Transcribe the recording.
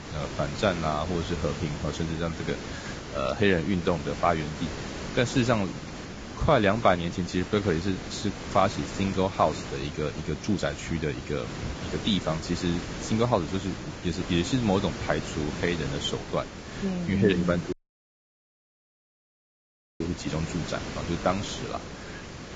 呃反战啦，或者是和平，甚至像这个呃黑人运动的发源地。但事实上，快两百年前，其实 b 克 r k e 是是发起 Single House 的一个一个住宅区的一个一个地方。其实 Single House 就是也是也是某种排除黑人的手段，嗯，因为黑人一般住的是集中住宅，然、嗯、后、嗯嗯啊、就当时了